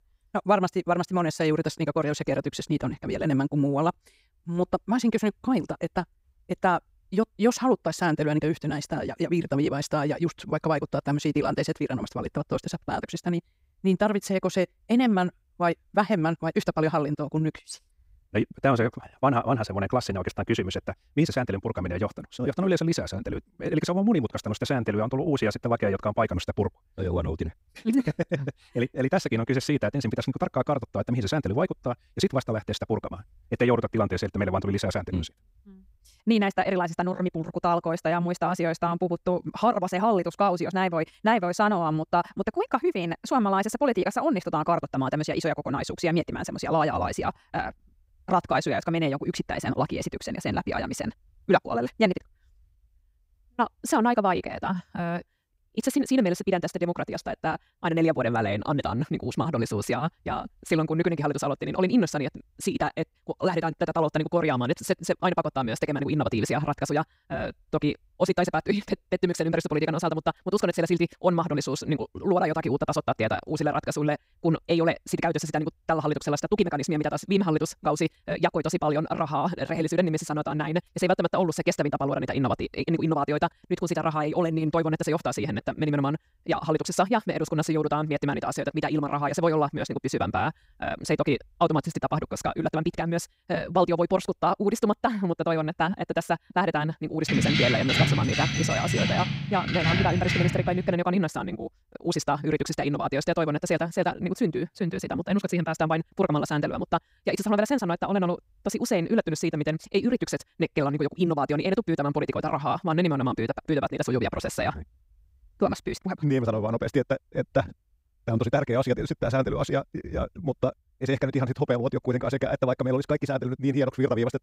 No, varmasti, varmasti monessa ei juuri tässä korjaus- ja kerätyksessä niitä on ehkä vielä enemmän kuin muualla, mutta mä olisin kysynyt Kailta, että, että jo, jos haluttaisiin sääntelyä yhtenäistää ja, ja virtaviivaista ja just vaikka vaikuttaa tämmöisiin tilanteisiin, että viranomaiset valittavat toistensa päätöksistä, niin, niin tarvitseeko se enemmän vai vähemmän vai yhtä paljon hallintoa kuin nykyisin? Tämä on se vanha, vanha klassinen oikeastaan kysymys, että mihin se sääntelyn purkaminen on johtanut. Se on johtanut yleensä lisää sääntelyä. Eli se on vaan monimutkaistanut sitä sääntelyä. On tullut uusia sitten lakeja, jotka on paikannut sitä purkua. Ei ole huono uutinen. eli, eli tässäkin on kyse siitä, että ensin pitäisi niinku tarkkaan kartoittaa, että mihin se sääntely vaikuttaa. Ja sitten vasta lähtee sitä purkamaan. Ettei jouduta tilanteeseen, että meille vaan tuli lisää sääntelyä mm. Niin, näistä erilaisista normipurkutalkoista ja muista asioista on puhuttu harva se hallituskausi, jos näin voi, näin voi sanoa. Mutta, mutta kuinka hyvin suomalaisessa politiikassa onnistutaan kartottamaan tämmöisiä isoja kokonaisuuksia ja miettimään semmoisia laaja-alaisia ää, ratkaisuja, jotka menee jonkun yksittäisen lakiesityksen ja sen läpiajamisen yläpuolelle? Jenni se on aika vaikeaa. Itse siinä mielessä pidän tästä demokratiasta, että aina neljän vuoden välein annetaan uusi mahdollisuus. Ja silloin kun nykyinenkin hallitus aloitti, niin olin innoissani että siitä, että kun lähdetään tätä taloutta korjaamaan, että se aina pakottaa myös tekemään innovatiivisia ratkaisuja. Toki osittain se päättyi, että pettymyksen ympäristöpolitiikan osalta, mutta, mutta uskon, että siellä silti on mahdollisuus niin kuin, luoda jotakin uutta, tasoittaa tietä uusille ratkaisuille, kun ei ole sit käytössä sitä niin kuin, tällä hallituksella sitä tukimekanismia, mitä taas viime hallituskausi äh, jakoi tosi paljon rahaa, rehellisyyden nimissä sanotaan näin. Ja Se ei välttämättä ollut se kestävin tapa luoda niitä innovaati- ei, niin innovaatioita. Nyt kun sitä rahaa ei ole, niin toivon, että se johtaa siihen, että me nimenomaan ja hallituksissa ja me eduskunnassa joudutaan miettimään niitä asioita, että mitä ilman rahaa, ja se voi olla myös niinku pysyvämpää. Se ei toki automaattisesti tapahdu, koska yllättävän pitkään myös valtio voi porskuttaa uudistumatta, mutta toivon, että, että tässä lähdetään niinku uudistumisen tielle ja myös katsomaan niitä isoja asioita. Ja, ja meillä on hyvä ympäristöministeri Kai Mykkänen, joka on innoissaan niinku uusista yrityksistä ja innovaatioista ja toivon, että sieltä, sieltä niin syntyy, syntyy sitä, mutta en usko, että siihen päästään vain purkamalla sääntelyä. Mutta, ja itse asiassa haluan vielä sen sanoa, että olen ollut tosi usein yllättynyt siitä, miten ei yritykset, ne, kellä on niin joku innovaatio, niin ei ne tule pyytämään politikoita rahaa, vaan ne nimenomaan pyytä, pyytävät niitä sujuvia prosesseja. Tuomas, pyysit Niin, mä sanon vaan nopeasti, että, että tämä on tosi tärkeä asia tietysti tämä sääntelyasia, ja, mutta ei se ehkä nyt ihan sitten hopealuotio kuitenkaan sekä, että vaikka meillä olisi kaikki sääntely nyt niin hienoksi